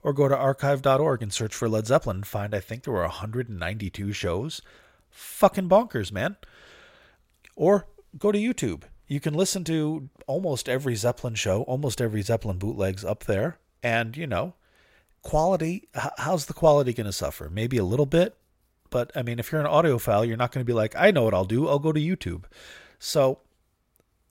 Or go to archive.org and search for Led Zeppelin and find, I think there were 192 shows. Fucking bonkers, man. Or go to YouTube. You can listen to almost every Zeppelin show, almost every Zeppelin bootlegs up there. And, you know, quality, how's the quality going to suffer? Maybe a little bit. But, I mean, if you're an audiophile, you're not going to be like, I know what I'll do. I'll go to YouTube. So,